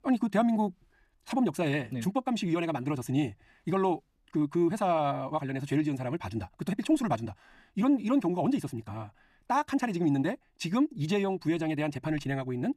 음. 아니 그 대한민국 사법 역사에 네. 준법감시위원회가 만들어졌으니 이걸로 그그 그 회사와 관련해서 죄를 지은 사람을 봐준다 그또 햇빛 총수를 봐준다 이런 이런 경우가 언제 있었습니까 딱한 차례 지금 있는데 지금 이재용 부회장에 대한 재판을 진행하고 있는